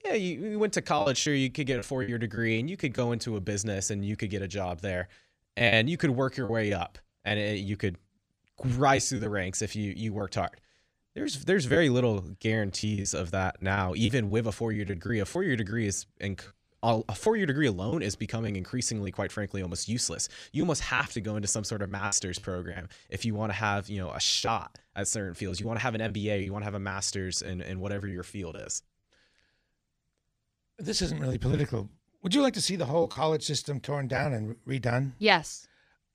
yeah you, you went to college, sure you could get a four year degree and you could go into a business and you could get a job there and you could work your way up and it, you could rise through the ranks if you you worked hard. There's there's very little guarantees of that now even with a four year degree. A four year degree is in a four year degree alone is becoming increasingly, quite frankly, almost useless. You almost have to go into some sort of master's program if you want to have you know, a shot at certain fields. You want to have an MBA, you want to have a master's in, in whatever your field is. This isn't really political. Would you like to see the whole college system torn down and redone? Yes.